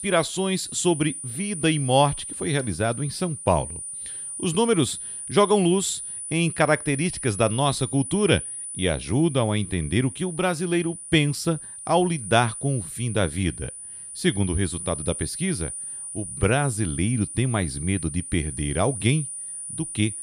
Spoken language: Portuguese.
sobre Vida e Morte, que foi realizado em São Paulo. Os números jogam luz em características da nossa cultura. E ajudam a entender o que o brasileiro pensa ao lidar com o fim da vida. Segundo o resultado da pesquisa, o brasileiro tem mais medo de perder alguém do que